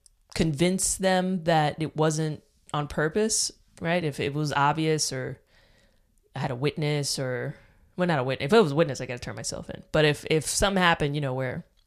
convince them that it wasn't on purpose, right? If it was obvious or I had a witness or, well, not a witness, if it was a witness, I got to turn myself in. But if, if something happened, you know, where